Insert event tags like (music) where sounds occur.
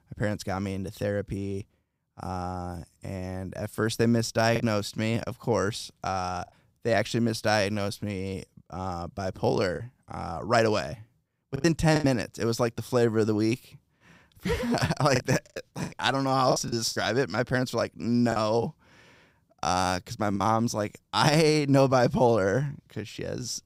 my parents got me into therapy, uh, and at first they misdiagnosed me. Of course, Uh, they actually misdiagnosed me uh, bipolar uh, right away. Within 10 minutes, it was like the flavor of the week. (laughs) (laughs) like, that, Like I don't know how else to describe it. My parents were like, no. Uh, Cause my mom's like, I know bipolar. Cause she has,